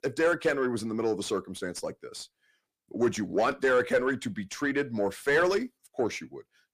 If Derrick Henry was in the middle of a circumstance like this, would you want Derrick Henry to be treated more fairly? Of course you would.